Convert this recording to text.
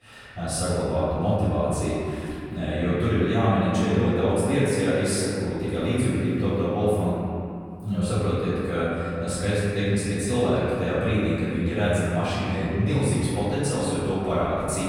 saglabātu motivāciju. Jo tur ir jāmaniģē ļoti daudz lietu, ja izsakoju tikai līdzjūtību TOLFAM. To, to, Jūs saprotiet, ka, skaidrs, ka tehniskie cilvēki, brīdī, kad viņi redz, ka mašīnā ir milzīgs potenciāls, jo to parāda